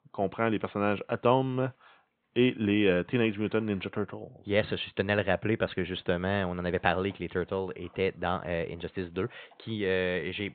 comprend les personnages Atom. Et les euh, Teenage Mutant Ninja Turtles. Yes, je tenais à le rappeler parce que justement, on en avait parlé que les Turtles étaient dans euh, Injustice 2, qui euh, j'ai